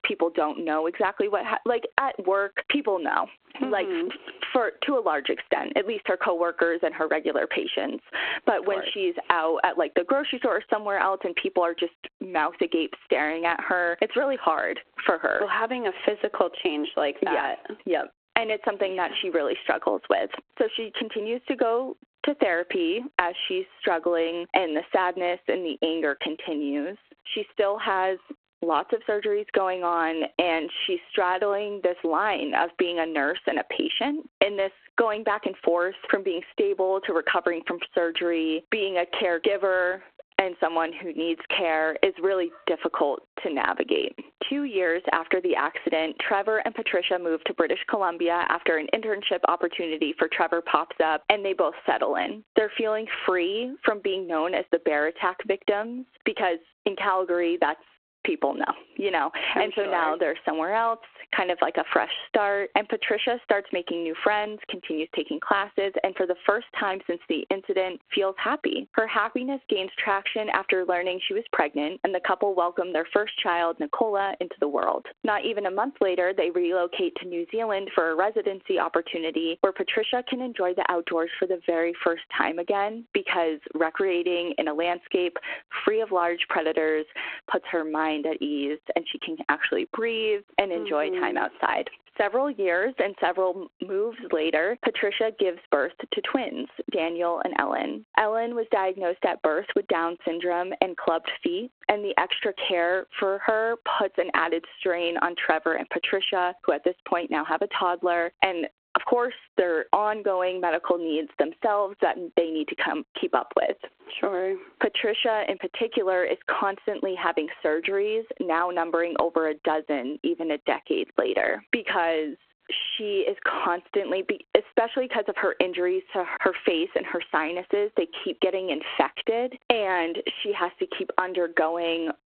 people don't know exactly what, ha- like at work, people know. Mm -hmm. Like for to a large extent, at least her coworkers and her regular patients. But when she's out at like the grocery store or somewhere else, and people are just mouth agape staring at her, it's really hard for her. Well, having a physical change like that, yep, and it's something that she really struggles with. So she continues to go to therapy as she's struggling, and the sadness and the anger continues. She still has. Lots of surgeries going on, and she's straddling this line of being a nurse and a patient. And this going back and forth from being stable to recovering from surgery, being a caregiver and someone who needs care, is really difficult to navigate. Two years after the accident, Trevor and Patricia move to British Columbia after an internship opportunity for Trevor pops up, and they both settle in. They're feeling free from being known as the bear attack victims, because in Calgary, that's People know, you know, I'm and so sure. now they're somewhere else, kind of like a fresh start. And Patricia starts making new friends, continues taking classes, and for the first time since the incident, feels happy. Her happiness gains traction after learning she was pregnant, and the couple welcome their first child, Nicola, into the world. Not even a month later, they relocate to New Zealand for a residency opportunity where Patricia can enjoy the outdoors for the very first time again because recreating in a landscape free of large predators. Puts her mind at ease and she can actually breathe and enjoy mm-hmm. time outside. Several years and several moves later, Patricia gives birth to twins, Daniel and Ellen. Ellen was diagnosed at birth with Down syndrome and clubbed feet, and the extra care for her puts an added strain on Trevor and Patricia, who at this point now have a toddler. And of course, their ongoing medical needs themselves that they need to come, keep up with. Sure. Patricia in particular is constantly having surgeries, now numbering over a dozen, even a decade later, because she is constantly, especially because of her injuries to her face and her sinuses, they keep getting infected. And she has to keep undergoing